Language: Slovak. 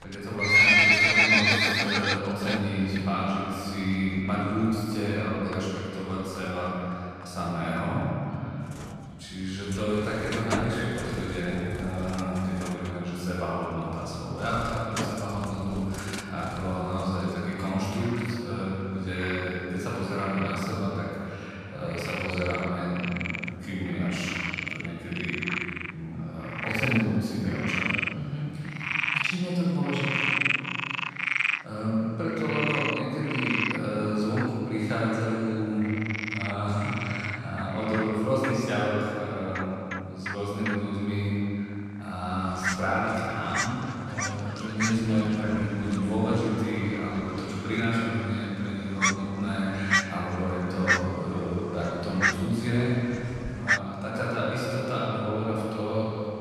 je to vlastne naša schopnosť oceniť, vážiť si, mať vúd ste, alebo rešpektovať seba samého, uh-huh. čiže to je takéto najvyššie poschodie, keď hovoríme, že seba hodnota slovo. Ja chápem seba hodnotu ako naozaj taký konštrukt, kde keď sa pozeráme na seba, tak sa pozeráme takými až ako niekedy ocenujúcimi očami. Uh-huh. A čím je to dôležité? Um, preto, lebo niekedy uh, zvonku prichádzajú uh, uh, od, v rôznych vzťahoch uh, s rôznymi ľuďmi uh, správy k nám, uh, že nie sme pre nich buď dôležití, alebo to, čo prinášame, nie je pre nich hodnotné, alebo je to, uh, dajme tomu, cudzie. Uh, a taká tá istota a dôvera v to,